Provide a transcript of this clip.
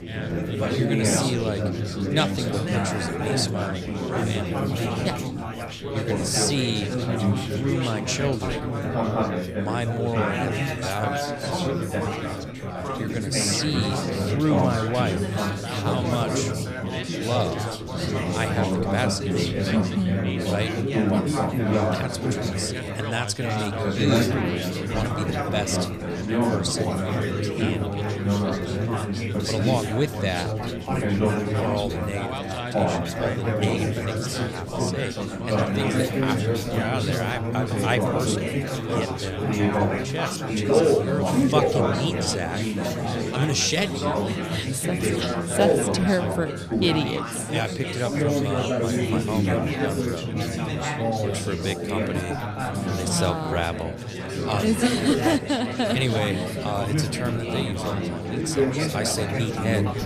but you're gonna see like nothing but pictures of me smiling with my family. Yeah, you're gonna see through my children, my moral and ethical values. You're gonna see through my wife how much love. I have the capacity for. Mm-hmm. Right? Yeah. That's what you're going to see. And that's going to make you want to be the best person you can be. But along with that are all the negative connotations, all the negative things that I have to say. And they're things that have to be put out of there. I, I I, personally have to get them off my chest, which is if you're a fucking meat sack, I'm going to shed you. Seth's, Seth's term for. Idiots. Yeah, I picked it up from uh, my my homie down the road. Works for a big company. They sell uh, gravel. Um, it's- anyway, uh, it's a term that they use all the time. Meat sacks. I say meat head